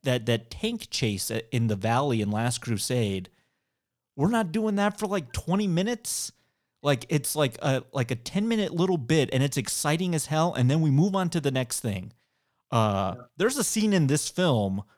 that that tank chase in the valley in Last Crusade. We're not doing that for like twenty minutes. Like it's like a like a ten minute little bit and it's exciting as hell. And then we move on to the next thing. Uh yeah. there's a scene in this film